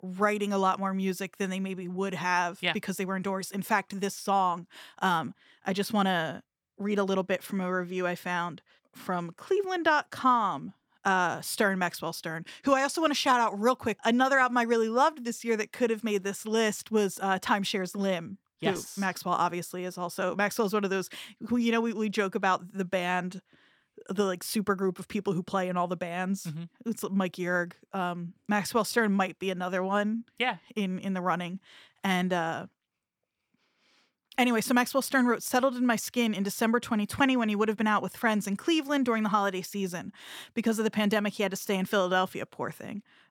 writing a lot more music than they maybe would have yeah. because they were endorsed. In fact, this song, um, I just want to read a little bit from a review I found from Cleveland.com, uh, Stern, Maxwell Stern, who I also want to shout out real quick. Another album I really loved this year that could have made this list was uh, Timeshare's Limb. Yes, Ooh, Maxwell obviously is also Maxwell is one of those who you know, we, we joke about the band, the like super group of people who play in all the bands. Mm-hmm. It's Mike Yerg. Um Maxwell Stern might be another one. Yeah. In in the running. And uh anyway so maxwell stern wrote settled in my skin in december 2020 when he would have been out with friends in cleveland during the holiday season because of the pandemic he had to stay in philadelphia poor thing